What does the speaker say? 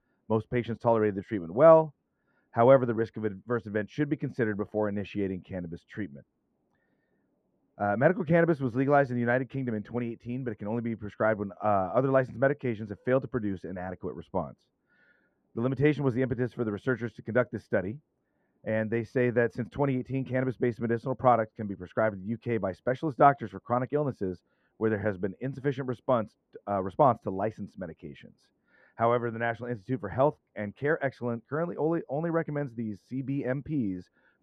most patients tolerated the treatment well. however, the risk of adverse events should be considered before initiating cannabis treatment. Uh, medical cannabis was legalized in the united kingdom in 2018, but it can only be prescribed when uh, other licensed medications have failed to produce an adequate response. the limitation was the impetus for the researchers to conduct this study. And they say that since 2018, cannabis based medicinal products can be prescribed in the UK by specialist doctors for chronic illnesses where there has been insufficient response, uh, response to licensed medications. However, the National Institute for Health and Care Excellent currently only, only recommends these CBMPs